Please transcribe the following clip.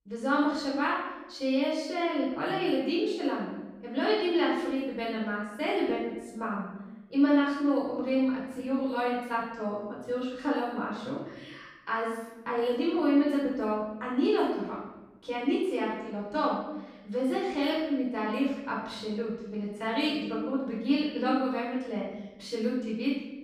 וזו המחשבה שיש לכל הילדים שלנו. הם לא יודעים להפריד בין המעשה לבין עצמם. אם אנחנו אומרים, הציור לא יצא טוב, הציור שלך לא משהו, אז הילדים רואים את זה בתור, אני לא טובה, כי אני ציירתי לא טוב. וזה חלק מתהליך הבשלות, ולצערי, התבגרות בגיל לא גורמת לבשלות טבעית,